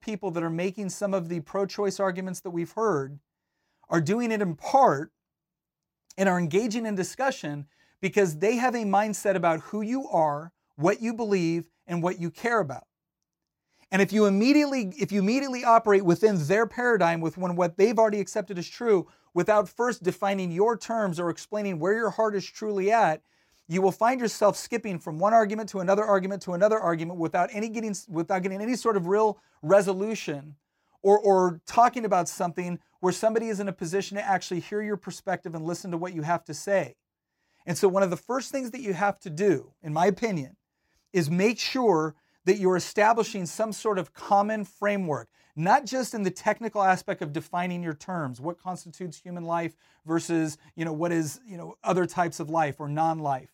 people that are making some of the pro choice arguments that we've heard are doing it in part and are engaging in discussion because they have a mindset about who you are, what you believe, and what you care about. And if you immediately if you immediately operate within their paradigm with one what they've already accepted as true without first defining your terms or explaining where your heart is truly at, you will find yourself skipping from one argument to another argument to another argument without any getting without getting any sort of real resolution or Or talking about something where somebody is in a position to actually hear your perspective and listen to what you have to say. And so one of the first things that you have to do, in my opinion, is make sure that you're establishing some sort of common framework, not just in the technical aspect of defining your terms, what constitutes human life versus, you know what is, you know other types of life or